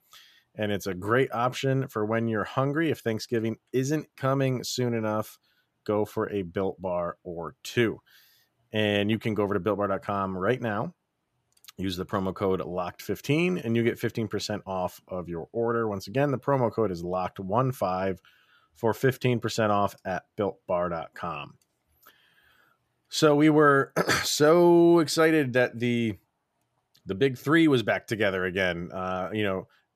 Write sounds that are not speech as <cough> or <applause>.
and it's a great option for when you're hungry if Thanksgiving isn't coming soon enough, go for a built bar or two. And you can go over to builtbar.com right now, use the promo code LOCKED15 and you get 15% off of your order. Once again, the promo code is LOCKED15 for 15% off at builtbar.com. So we were <clears throat> so excited that the the big 3 was back together again. Uh, you know,